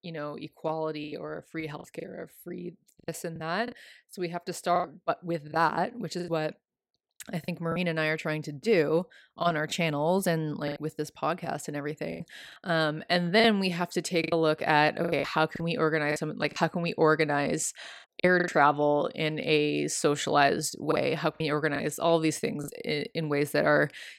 you know, equality or free healthcare or free this and that. So we have to start, but with that, which is what. I think Maureen and I are trying to do on our channels and like with this podcast and everything. Um, And then we have to take a look at okay, how can we organize some, like, how can we organize air travel in a socialized way? How can we organize all these things in in ways that are